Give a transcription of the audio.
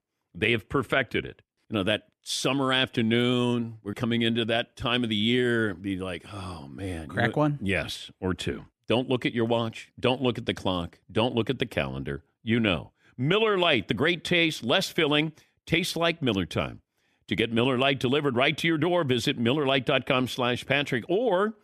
they have perfected it you know that summer afternoon we're coming into that time of the year be like oh man crack look, one yes or two don't look at your watch don't look at the clock don't look at the calendar you know miller light the great taste less filling tastes like miller time to get miller light delivered right to your door visit millerlight.com slash patrick or